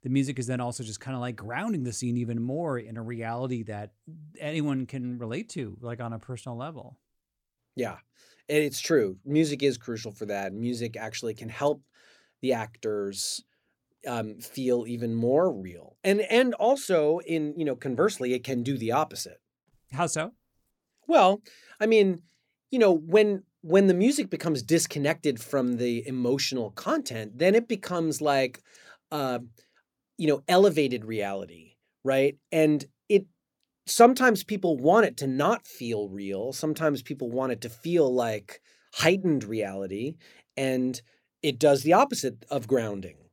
the music is then also just kind of like grounding the scene even more in a reality that anyone can relate to like on a personal level yeah and it's true music is crucial for that music actually can help the actors um, feel even more real and and also in you know conversely it can do the opposite how so well i mean you know when when the music becomes disconnected from the emotional content, then it becomes like, uh, you know, elevated reality, right? And it sometimes people want it to not feel real. Sometimes people want it to feel like heightened reality. and it does the opposite of grounding,